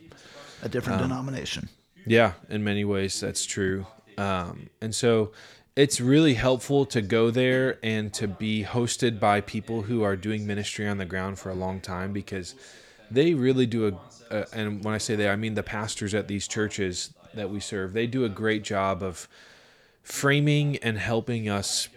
A different um, denomination. Yeah, in many ways, that's true. Um, and so it's really helpful to go there and to be hosted by people who are doing ministry on the ground for a long time because they really do a, a, and when I say they, I mean the pastors at these churches that we serve, they do a great job of framing and helping us